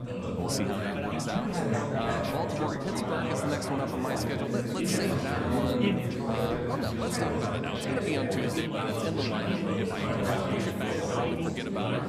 We'll see how that works out. Uh, Baltimore, Pittsburgh is the next one up on my schedule. Let, let's save that one. Uh, well, no, let's talk about it now. It's going to be on Tuesday, but it's in the lineup. If I if I push it back, I'll probably forget about it.